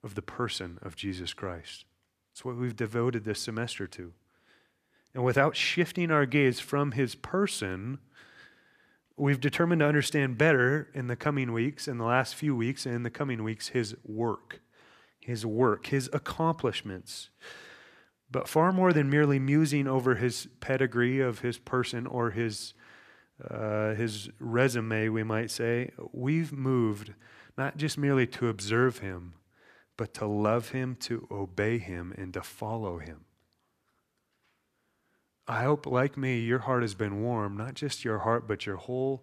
of the person of jesus christ it's what we've devoted this semester to and without shifting our gaze from his person we've determined to understand better in the coming weeks in the last few weeks and in the coming weeks his work his work his accomplishments but far more than merely musing over his pedigree of his person or his. Uh, his resume we might say we've moved not just merely to observe him but to love him to obey him and to follow him i hope like me your heart has been warm not just your heart but your whole